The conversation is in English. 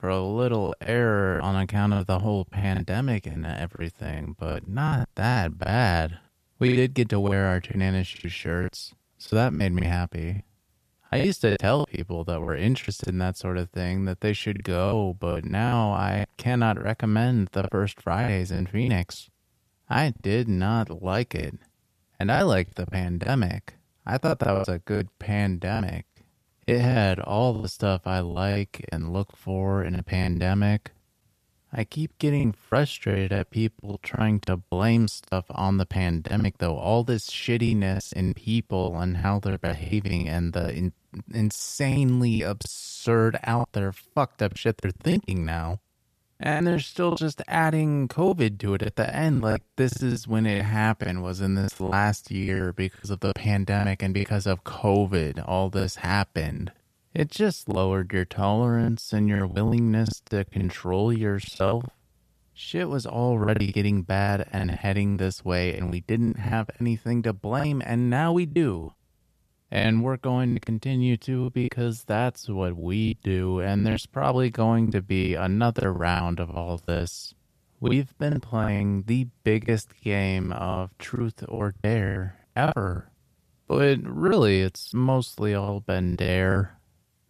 a little error on account of the whole pandemic and everything, but not that bad. We did get to wear our two Shoes shirts, so that made me happy. I used to tell people that were interested in that sort of thing that they should go, but now I cannot recommend the first Fridays in Phoenix. I did not like it, and I liked the pandemic. I thought that was a good pandemic. It had all the stuff I like and look for in a pandemic. I keep getting frustrated at people trying to blame stuff on the pandemic, though. All this shittiness in people and how they're behaving and the in- insanely absurd out there fucked up shit they're thinking now. And they're still just adding COVID to it at the end, like this is when it happened, was in this last year because of the pandemic and because of COVID, all this happened. It just lowered your tolerance and your willingness to control yourself. Shit was already getting bad and heading this way, and we didn't have anything to blame, and now we do. And we're going to continue to because that's what we do, and there's probably going to be another round of all of this. We've been playing the biggest game of truth or dare ever. But really, it's mostly all been dare.